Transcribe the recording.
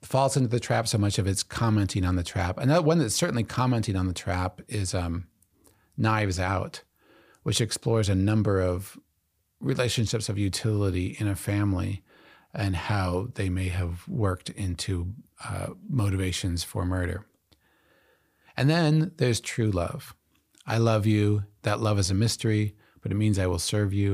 falls into the trap so much of it's commenting on the trap another one that's certainly commenting on the trap is um, knives out which explores a number of relationships of utility in a family and how they may have worked into uh, motivations for murder and then there's true love I love you, that love is a mystery, but it means I will serve you